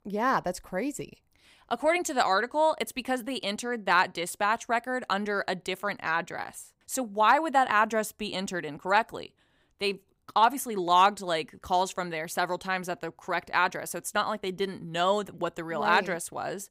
yeah, that's crazy. According to the article, it's because they entered that dispatch record under a different address. So, why would that address be entered incorrectly? They've obviously logged like calls from there several times at the correct address. So, it's not like they didn't know what the real right. address was.